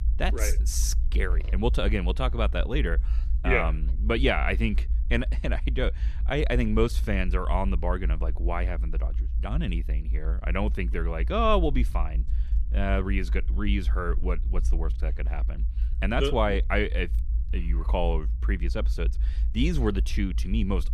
that's right. scary and we'll t- again we'll talk about that later yeah. Um, but yeah i think and and i do i i think most fans are on the bargain of like why haven't the dodgers done anything here i don't think they're like oh we'll be fine uh her, hurt what what's the worst that could happen and that's no. why i if you recall of previous episodes these were the two to me most